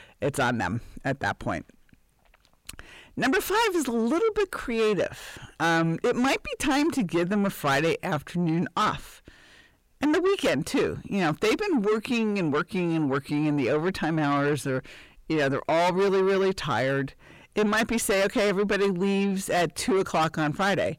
it's on them at that point. number five is a little bit creative. Um, it might be time to give them a friday afternoon off. and the weekend, too. you know, if they've been working and working and working in the overtime hours, or, you know, they're all really, really tired. It might be say, okay, everybody leaves at two o'clock on Friday.